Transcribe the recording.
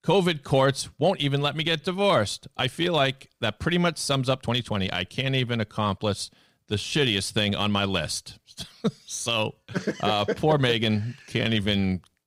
COVID courts won't even let me get divorced. I feel like that pretty much sums up 2020. I can't even accomplish the shittiest thing on my list. so uh, poor Megan can't even